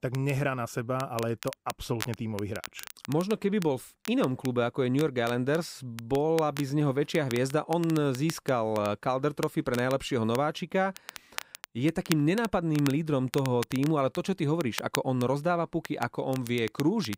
tak nehrá na seba, ale je to absolútne tímový hráč. Možno keby bol v inom klube, ako je New York Islanders, bola by z neho väčšia hviezda. On získal Calder Trophy pre najlepšieho nováčika je takým nenápadným lídrom toho týmu, ale to, čo ty hovoríš, ako on rozdáva puky, ako on vie